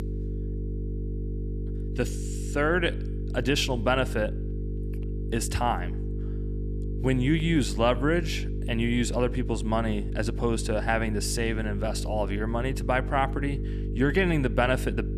The third additional benefit. Is time. When you use leverage and you use other people's money as opposed to having to save and invest all of your money to buy property, you're getting the benefit, the